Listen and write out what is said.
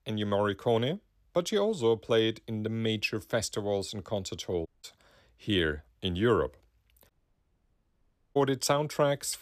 Ennio Morricone, but she also played in the major festivals and concert halls here in Europe. recorded soundtracks